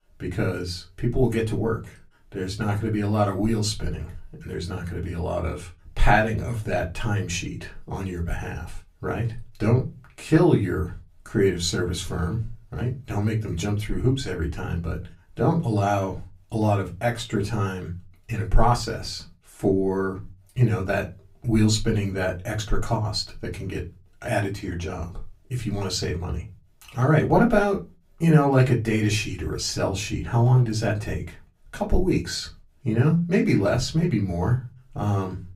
because people will get to work there's not going to be a lot of wheel spinning and there's not going to be a lot of padding of that timesheet on your behalf, right? Don't kill your creative service firm, right? Don't make them jump through hoops every time, but don't allow a lot of extra time in a process for, you know, that wheel spinning that extra cost that can get added to your job if you want to save money. All right, what about, you know, like a data sheet or a cell sheet? How long does that take? A couple of weeks you know maybe less maybe more um,